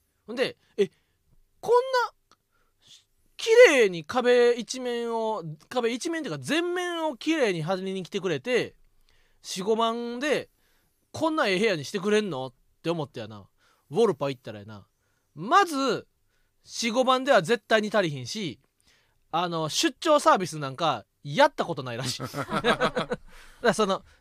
て。でえこんな壁一面を、壁一っていうか全面をきれいに貼りに来てくれて45番でこんないい部屋にしてくれんのって思ってやなウォルパ行ったらやなまず45番では絶対に足りひんしあの出張サービスなんかやったことないらしい。だからその